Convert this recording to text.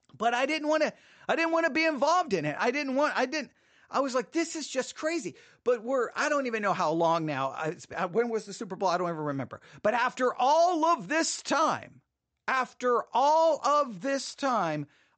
but I didn't want to, I didn't want to be involved in it. I didn't want, I didn't. I was like, this is just crazy. But we're, I don't even know how long now. I, when was the Super Bowl? I don't even remember. But after all of this time, after all of this time,